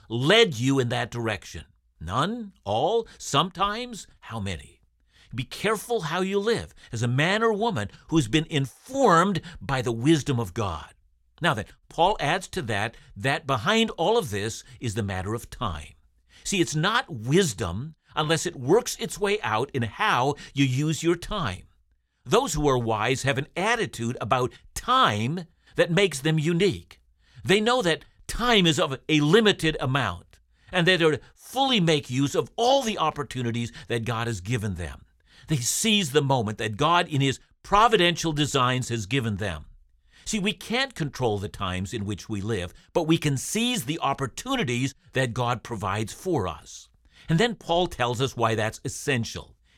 led you in that direction? None. All. Sometimes. How many? Be careful how you live as a man or woman who has been informed by the wisdom of God. Now that Paul adds to that, that behind all of this is the matter of time. See, it's not wisdom unless it works its way out in how you use your time. Those who are wise have an attitude about time that makes them unique. They know that time is of a limited amount, and that are. Fully make use of all the opportunities that God has given them. They seize the moment that God, in His providential designs, has given them. See, we can't control the times in which we live, but we can seize the opportunities that God provides for us. And then Paul tells us why that's essential.